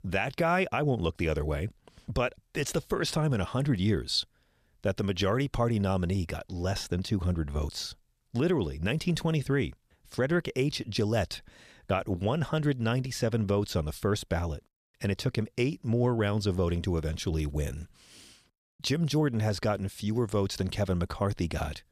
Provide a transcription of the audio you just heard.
that guy, I won't look the other way. But it's the first time in 100 years that the majority party nominee got less than 200 votes. Literally, 1923, Frederick H. Gillette got 197 votes on the first ballot, and it took him eight more rounds of voting to eventually win. Jim Jordan has gotten fewer votes than Kevin McCarthy got